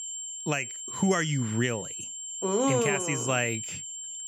Like, who are you really? Ooh. And Cassie's like,